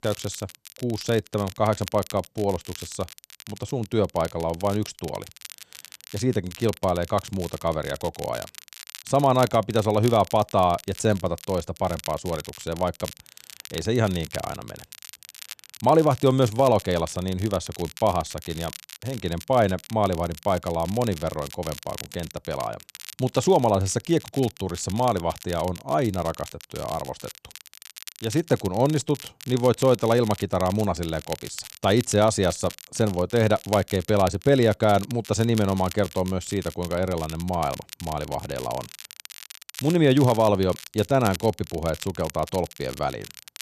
6, 7, 8 paikkaa puolustuksessa, mutta sun työpaikalla on vain yksi tuoli. Ja siitäkin kilpailee kaksi muuta kaveria koko ajan. Samaan aikaan pitäisi olla hyvää pataa ja tsempata toista parempaa suoritukseen, vaikka ei se ihan niinkään aina mene. Maalivahti on myös valokeilassa niin hyvässä kuin pahassakin ja henkinen paine maalivahdin paikalla on monin verroin kovempaa kuin kenttäpelaaja. Mutta suomalaisessa kiekkokulttuurissa maalivahtia on aina rakastettu ja arvostettu. Ja sitten kun onnistut, niin voit soitella ilmakitaraa munasille kopissa. Tai itse asiassa sen voi tehdä, vaikkei pelaisi peliäkään, mutta se nimenomaan kertoo myös siitä, kuinka erilainen maailma maalivahdeilla on. Mun nimi on Juha Valvio ja tänään koppipuheet sukeltaa tolppien väliin.